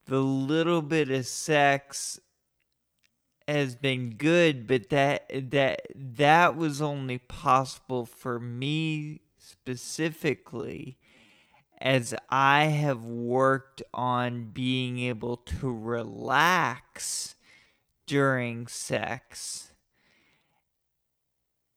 the little bit of sex has been good but that that that was only possible for me specifically as I have worked on being able to relax during sex,